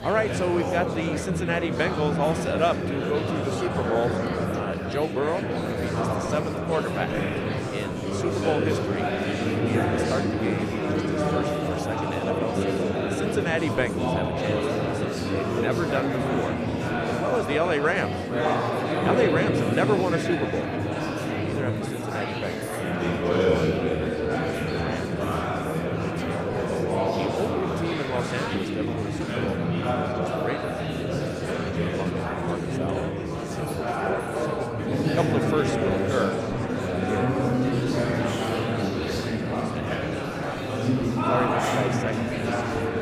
All right, so we've got the Cincinnati Bengals all set up to go to the Super Bowl. Uh, Joe Burrow, going to be just the seventh quarterback in Super Bowl history. To be able to start the game in just his first or second NFL season, and the Cincinnati Bengals have a chance to do something they've never done before, as well as the LA Rams. LA Rams have never won a Super Bowl, neither have the Cincinnati Bengals. Don't jump on me. I know the Rams won a Super Bowl; they were in St. Louis. But the only team in Los Angeles to ever win a Super Bowl was the Raiders, with Jim Plunkett, Marcus Allen, and Coach Florey. So, a couple of firsts will occur uh, here a couple of weeks from now. Uh, here in Los Angeles. Larry, let's dissect